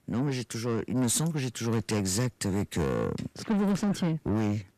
Non, mais j'ai toujours... il me semble que j'ai toujours été exact avec... Euh... Ce que vous ressentiez Oui.